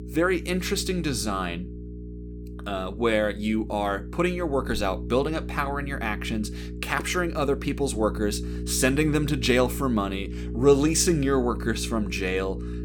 very interesting design uh, where you are putting your workers out, building up power in your actions, capturing other people's workers, sending them to jail for money, releasing your workers from jail.